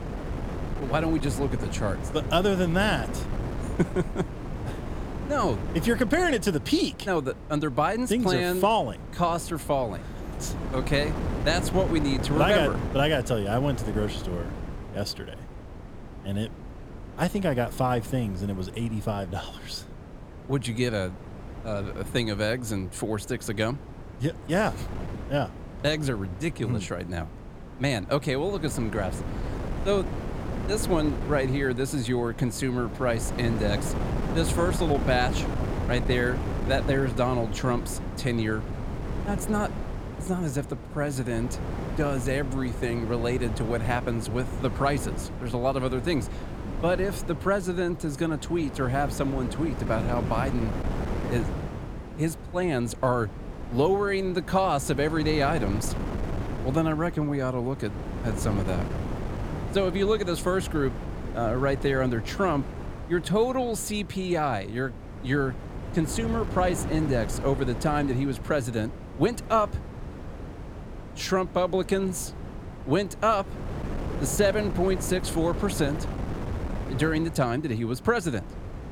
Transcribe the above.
Why don't we just look at the charts? But other than that, no, if you're comparing it to the peak, no, the under Biden's plan, are falling costs are falling. okay. That's what we need to but remember. I got, but I got to tell you, I went to the grocery store yesterday and it, I think I got five things, and it was 85 dollars. Would you get a, a thing of eggs and four sticks of gum? Yeah. yeah. yeah. Eggs are ridiculous hmm. right now. Man, OK, we'll look at some graphs. So this one right here, this is your Consumer Price Index. This first little batch right there, that there's Donald Trump's tenure. Now it's, not, it's not as if the president. Does everything related to what happens with the prices there's a lot of other things, but if the president is going to tweet or have someone tweet about how Biden is his plans are lowering the costs of everyday items. well, then I reckon we ought to look at at some of that. so if you look at this first group uh, right there under Trump, your total cpi your your consumer price index over the time that he was president went up trump publicans went up 7.64% during the time that he was president,